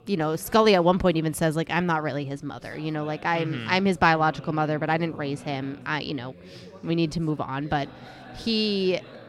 you know, Scully at one point even says like, I'm not really his mother, you know, like I'm, mm-hmm. I'm his biological mother, but I didn't raise him. I, you know, we need to move on, but he, uh,